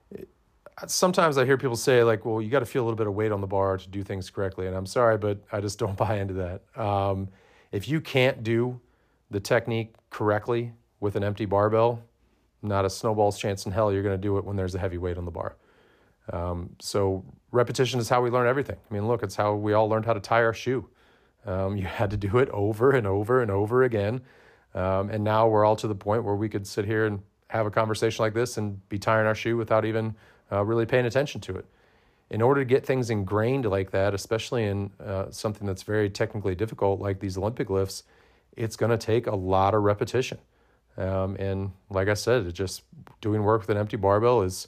It, sometimes I hear people say, like, well, you got to feel a little bit of weight on the bar to do things correctly. And I'm sorry, but I just don't buy into that. Um, if you can't do the technique correctly with an empty barbell, not a snowball's chance in hell you're going to do it when there's a heavy weight on the bar. Um, so, repetition is how we learn everything. I mean, look, it's how we all learned how to tie our shoe. Um, you had to do it over and over and over again. Um, and now we're all to the point where we could sit here and have a conversation like this and be tying our shoe without even uh, really paying attention to it. In order to get things ingrained like that, especially in uh, something that's very technically difficult like these Olympic lifts, it's going to take a lot of repetition. Um, and like I said, just doing work with an empty barbell is